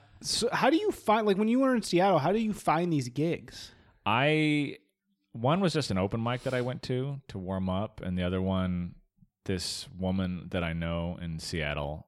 so how do you find like when you were in seattle how do you find these gigs i one was just an open mic that i went to to warm up and the other one this woman that i know in seattle